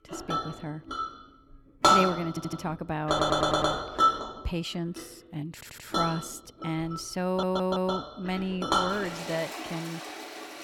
to speak with her. Today, we're going to talk about patience and trust, and so many words that can